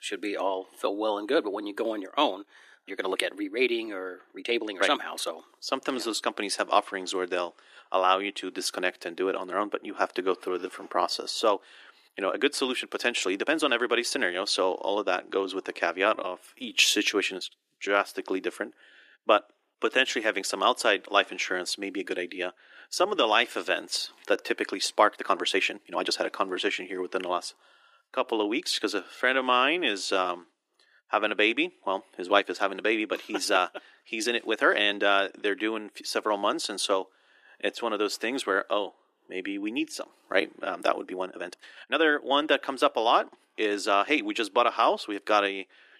should be all. Feel well and good, but when you go on your own. You're going to look at re rating or retabling or right. somehow. So sometimes yeah. those companies have offerings where they'll allow you to disconnect and do it on their own, but you have to go through a different process. So, you know, a good solution potentially depends on everybody's scenario. So, all of that goes with the caveat of each situation is drastically different, but potentially having some outside life insurance may be a good idea. Some of the life events that typically spark the conversation, you know, I just had a conversation here within the last couple of weeks because a friend of mine is, um, having a baby well his wife is having a baby but he's uh he's in it with her and uh they're doing f- several months and so it's one of those things where oh maybe we need some right um, that would be one event another one that comes up a lot is uh hey we just bought a house we have got a